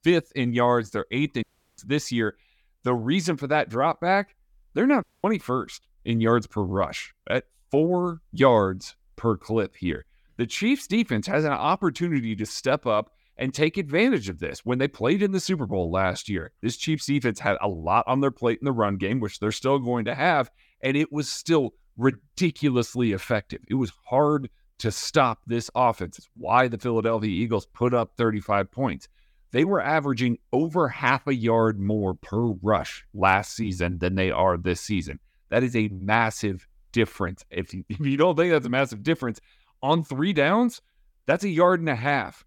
fifth in yards. They're eighth in yards this year. The reason for that drop back, they're now 21st in yards per rush at four yards per clip here. The Chiefs defense has an opportunity to step up and take advantage of this. When they played in the Super Bowl last year, this Chiefs defense had a lot on their plate in the run game, which they're still going to have. And it was still ridiculously effective. It was hard to stop this offense. That's why the Philadelphia Eagles put up 35 points. They were averaging over half a yard more per rush last season than they are this season. That is a massive difference. If you, if you don't think that's a massive difference, on three downs, that's a yard and a half.